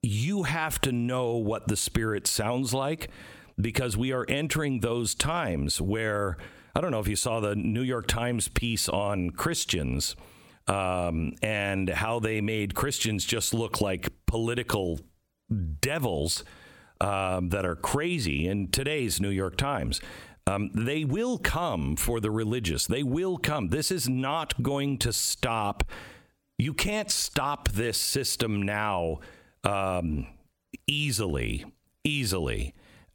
you have to know what the spirit sounds like because we are entering those times where, I don't know if you saw the New York Times piece on Christians um, and how they made Christians just look like political devils um, that are crazy in today's New York Times. Um, they will come for the religious, they will come. This is not going to stop. You can't stop this system now um easily easily